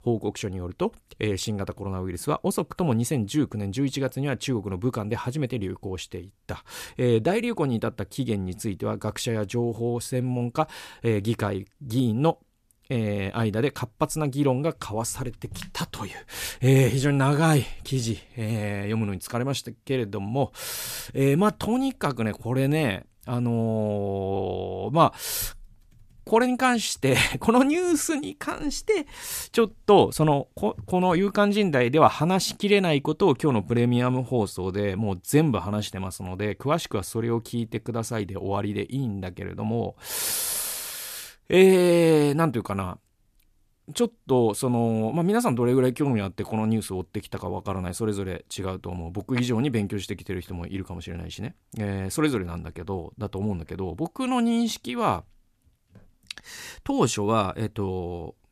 報告書によると、えー、新型コロナウイルスは遅くとも2019年11月には中国の武漢で初めて流行していった、えー、大流行に至った期限については学者や情報専門家、えー、議会議員の、えー、間で活発な議論が交わされてきたという、えー、非常に長い記事、えー、読むのに疲れましたけれども、えー、まあとにかくねこれねあのー、まあこれに関して このニュースに関してちょっとそのこ,この勇敢人大では話しきれないことを今日のプレミアム放送でもう全部話してますので詳しくはそれを聞いてくださいで終わりでいいんだけれどもえ何て言うかなちょっとそのまあ皆さんどれぐらい興味あってこのニュースを追ってきたかわからないそれぞれ違うと思う僕以上に勉強してきてる人もいるかもしれないしねえそれぞれなんだけどだと思うんだけど僕の認識は当初は、えっと、